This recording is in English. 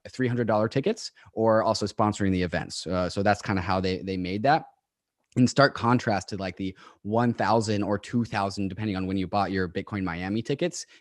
$300 tickets or also sponsoring the events. Uh, so that's kind of how they, they made that. In stark contrast to like the 1000 or 2000 depending on when you bought your Bitcoin Miami tickets,